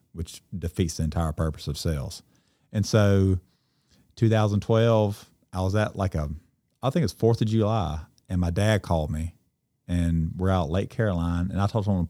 which defeats the entire purpose of sales. And so, 2012, I was at like a, I think it's 4th of July, and my dad called me. And we're out in Lake Caroline, and I talked to him on the